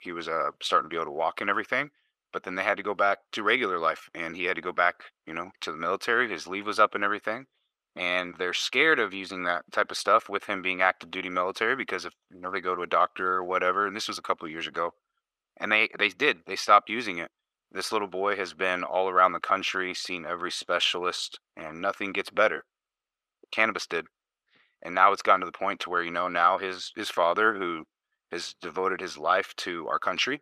He was uh, starting to be able to walk and everything. But then they had to go back to regular life and he had to go back, you know, to the military. His leave was up and everything and they're scared of using that type of stuff with him being active duty military because if you know they go to a doctor or whatever and this was a couple of years ago and they they did they stopped using it this little boy has been all around the country seen every specialist and nothing gets better cannabis did and now it's gotten to the point to where you know now his his father who has devoted his life to our country